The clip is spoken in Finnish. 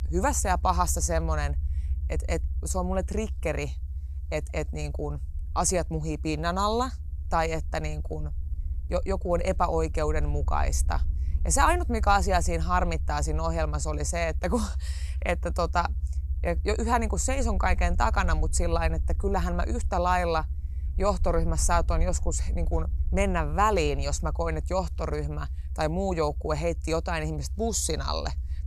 hyvässä ja pahassa sellainen, että, että, se on mulle trikkeri, että, että niin asiat muhii pinnan alla tai että niin kuin joku on epäoikeudenmukaista. Mm. Ja se ainut, mikä asia siinä harmittaa siinä ohjelmassa, oli se, että, kun, että tota, yhä niin seison kaiken takana, mutta sillain, että kyllähän mä yhtä lailla Johtoryhmässä saatoin joskus niin kuin mennä väliin, jos mä koin, että johtoryhmä tai muu joukkue heitti jotain ihmistä bussin alle.